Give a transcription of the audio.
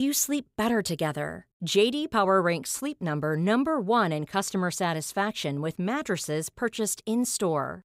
you sleep better together. JD Power ranks Sleep Number number 1 in customer satisfaction with mattresses purchased in-store.